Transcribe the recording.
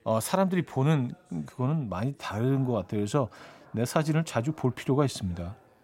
어, 사람들이 보는 그거는 많이 다른 것 같아요. 그래서 내 사진을 자주 볼 필요가 있습니다.